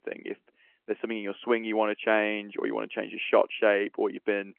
If there's something in your swing you want to change, or you want to change your shot shape, or you've been